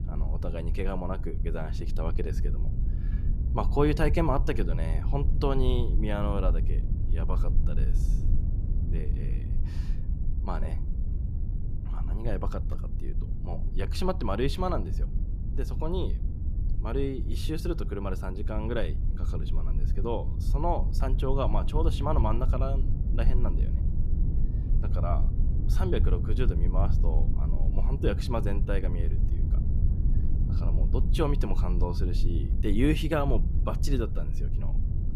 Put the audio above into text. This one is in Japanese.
あのお互いに怪我もなく下山してきたわけですけどもまあこういう体験もあったけどね本当に宮の浦だけやばかったですでまあねまあ何がやばかったかっていうともう屋久島って丸い島なんですよでそこに丸い一周すると車で3時間ぐらいかかる島なんですけどその山頂がまあちょうど島の真ん中らへんなんだよねだから360度見回すと、あのもう本当、屋久島全体が見えるっていうか、だからもう、どっちを見ても感動するし、で、夕日がもうバッチリだったんですよ、昨日